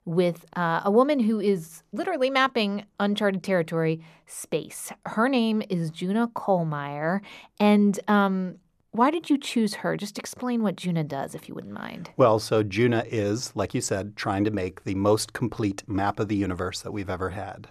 with uh, a woman who is literally mapping uncharted territory space her name is juna kohlmeier and um, why did you choose her just explain what juna does if you wouldn't mind well so juna is like you said trying to make the most complete map of the universe that we've ever had